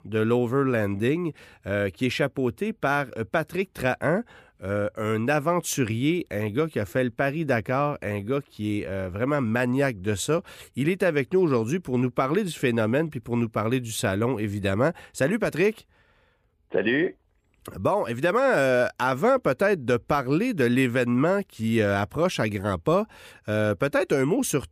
de l'Overlanding euh, qui est chapeauté par Patrick Trahan, euh, un aventurier, un gars qui a fait le Paris d'accord, un gars qui est euh, vraiment maniaque de ça. Il est avec nous aujourd'hui pour nous parler du phénomène puis pour nous parler du salon, évidemment. Salut Patrick! Salut. Bon, évidemment, euh, avant peut-être de parler de l'événement qui euh, approche à grands pas, euh, peut-être un mot sur